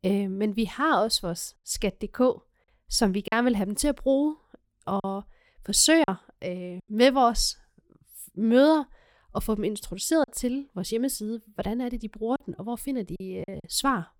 Øh, men vi har også vores skat.dk, som vi gerne vil have dem til at bruge og forsøger øh, med vores møder, og få dem introduceret til vores hjemmeside. Hvordan er det, de bruger den, og hvor finder de øh, svar